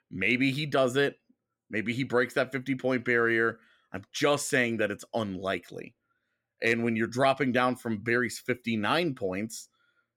Maybe he does it. Maybe he breaks that 50 point barrier. I'm just saying that it's unlikely. And when you're dropping down from Barry's 59 points